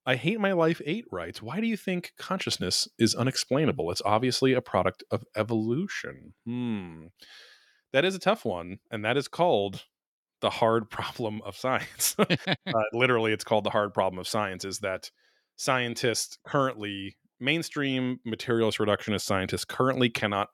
I hate my life eight rights Why do you think consciousness is unexplainable? It's obviously a product of evolution, hmm. That is a tough one and that is called the hard problem of science. uh, literally it's called the hard problem of science is that scientists currently mainstream materialist reductionist scientists currently cannot